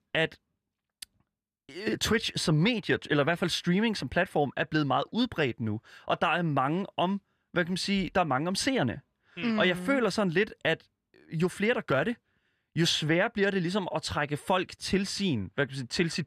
at Twitch som medie, eller i hvert fald streaming som platform, er blevet meget udbredt nu, og der er mange om, hvad kan man sige, der er mange om seerne. Mm. Og jeg føler sådan lidt, at jo flere, der gør det, jo sværere bliver det ligesom at trække folk til sin, hvad kan man sige, til